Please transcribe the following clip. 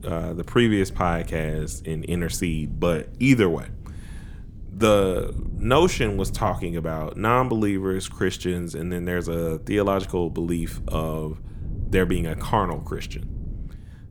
the previous podcast in Intercede, but either way. The notion was talking about non believers, Christians, and then there's a theological belief of there being a carnal Christian.